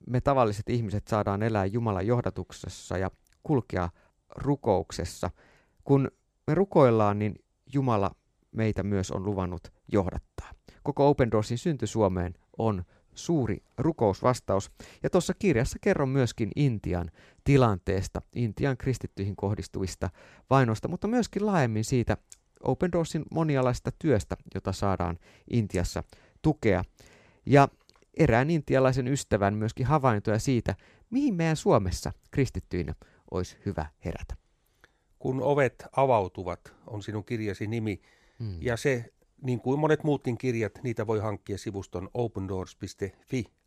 me tavalliset ihmiset saadaan elää Jumalan johdatuksessa ja kulkea rukouksessa. Kun me rukoillaan, niin Jumala meitä myös on luvannut johdattaa. Koko Open Doorsin synty Suomeen on suuri rukousvastaus. Ja tuossa kirjassa kerron myöskin Intian tilanteesta, Intian kristittyihin kohdistuvista vainoista, mutta myöskin laajemmin siitä Open Doorsin monialaista työstä, jota saadaan Intiassa tukea. Ja erään intialaisen ystävän myöskin havaintoja siitä, mihin meidän Suomessa kristittyinä olisi hyvä herätä. Kun ovet avautuvat, on sinun kirjasi nimi, mm. ja se niin kuin monet muutkin kirjat, niitä voi hankkia sivuston opendoors.fi